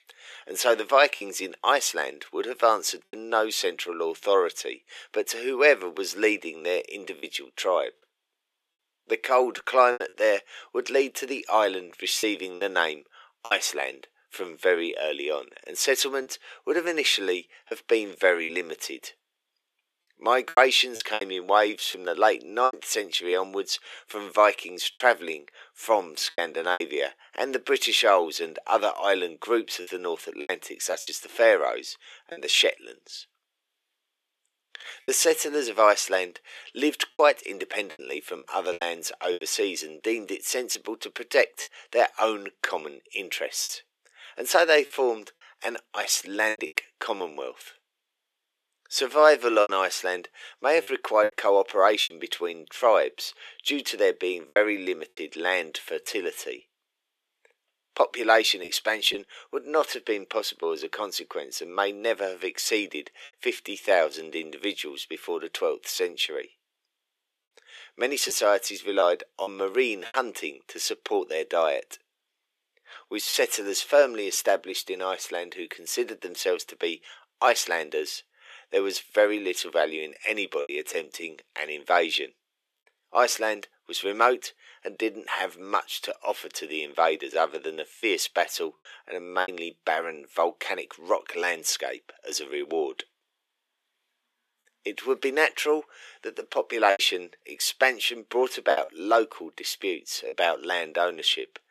And so the Vikings in Iceland would have answered to no central authority but to whoever was leading their individual tribe the cold climate there would lead to the island receiving the name iceland from very early on and settlement would have initially have been very limited migrations came in waves from the late ninth century onwards from vikings travelling from scandinavia and the british isles and other island groups of the north atlantic such as the faroes and the shetlands. The settlers of Iceland lived quite independently from other lands overseas and deemed it sensible to protect their own common interests. And so they formed an Icelandic commonwealth. Survival on Iceland may have required cooperation between tribes due to there being very limited land fertility. Population expansion would not have been possible as a consequence and may never have exceeded 50,000 individuals before the 12th century. Many societies relied on marine hunting to support their diet. With settlers firmly established in Iceland who considered themselves to be Icelanders, there was very little value in anybody attempting an invasion. Iceland was remote. And didn't have much to offer to the invaders other than a fierce battle and a mainly barren volcanic rock landscape as a reward. It would be natural that the population expansion brought about local disputes about land ownership,